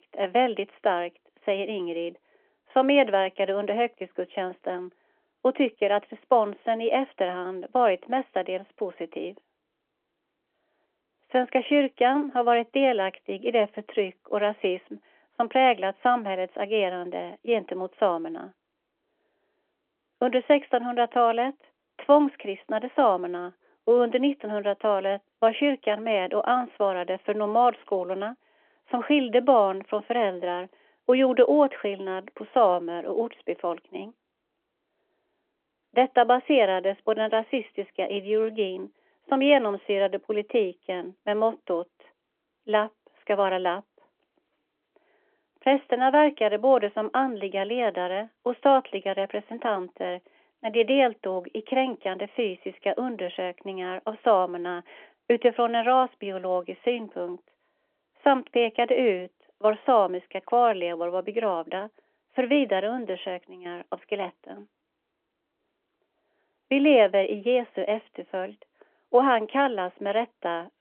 är väldigt starkt, säger Ingrid, som medverkade under högtidsgudstjänsten och tycker att responsen i efterhand varit mestadels positiv. Svenska kyrkan har varit delaktig i det förtryck och rasism som präglat samhällets agerande gentemot samerna. Under 1600-talet tvångskristnade samerna och under 1900-talet var kyrkan med och ansvarade för nomadskolorna som skilde barn från föräldrar och gjorde åtskillnad på samer och ortsbefolkning. Detta baserades på den rasistiska ideologin som genomsyrade politiken med mottot ”lapp ska vara lapp”. Prästerna verkade både som andliga ledare och statliga representanter när de deltog i kränkande fysiska undersökningar av samerna utifrån en rasbiologisk synpunkt samt pekade ut var samiska kvarlevor var begravda för vidare undersökningar av skeletten. Vi lever i Jesu efterföljd och han kallas med rätta